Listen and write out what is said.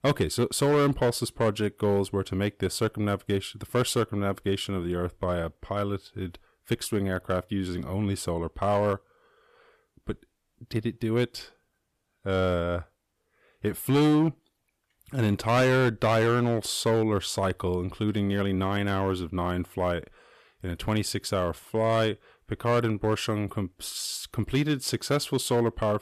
Okay, so Solar Impulses project goals were to make the circumnavigation, the first circumnavigation of the Earth by a piloted fixed wing aircraft using only solar power. But did it do it? Uh, it flew an entire diurnal solar cycle, including nearly nine hours of nine flight in a 26 hour flight. Picard and Borchon comp- completed successful solar power